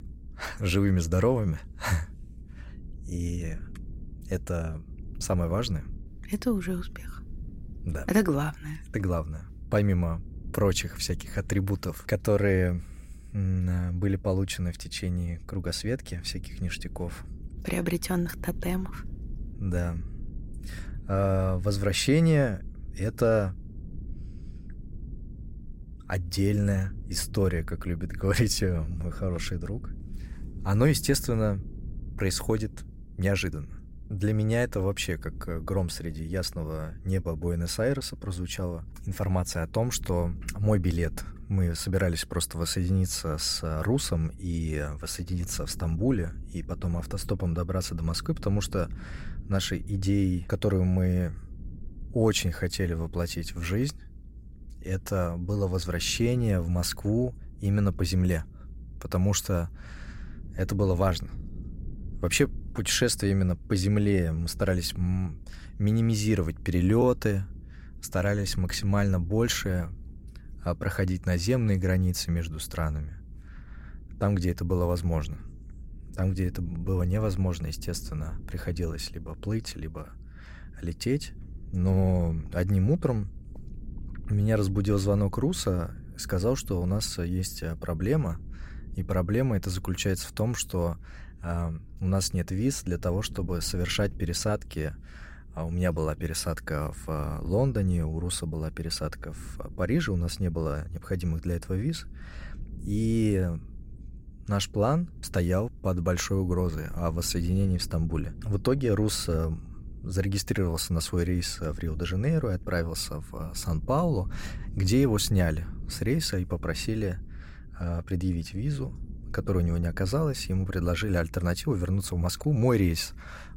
живыми, здоровыми. И это самое важное. Это уже успех. Да. Это главное. Это главное. Помимо Прочих всяких атрибутов, которые были получены в течение кругосветки, всяких ништяков приобретенных тотемов, да возвращение это отдельная история, как любит говорить ее, мой хороший друг, оно, естественно, происходит неожиданно. Для меня это вообще как гром среди ясного неба Буэнос-Айреса прозвучала информация о том, что мой билет... Мы собирались просто воссоединиться с Русом и воссоединиться в Стамбуле, и потом автостопом добраться до Москвы, потому что нашей идеей, которую мы очень хотели воплотить в жизнь, это было возвращение в Москву именно по земле, потому что это было важно. Вообще Путешествия именно по земле мы старались минимизировать перелеты, старались максимально больше проходить наземные границы между странами. Там, где это было возможно. Там, где это было невозможно, естественно, приходилось либо плыть, либо лететь. Но одним утром меня разбудил звонок Руса, сказал, что у нас есть проблема. И проблема это заключается в том, что у нас нет виз для того, чтобы совершать пересадки. У меня была пересадка в Лондоне, у Руса была пересадка в Париже, у нас не было необходимых для этого виз. И наш план стоял под большой угрозой о воссоединении в Стамбуле. В итоге Рус зарегистрировался на свой рейс в Рио-де-Жанейро и отправился в Сан-Паулу, где его сняли с рейса и попросили предъявить визу которая у него не оказалась, ему предложили альтернативу вернуться в Москву. Мой рейс